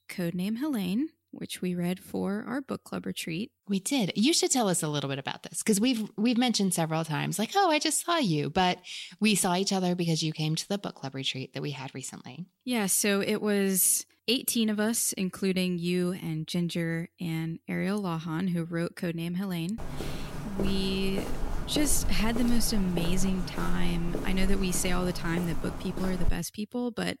code name helene which we read for our book club retreat. We did. You should tell us a little bit about this. Cause we've we've mentioned several times, like, oh, I just saw you, but we saw each other because you came to the book club retreat that we had recently. Yeah, so it was eighteen of us, including you and Ginger and Ariel Lahan, who wrote Codename Helene. We just had the most amazing time. I know that we say all the time that book people are the best people, but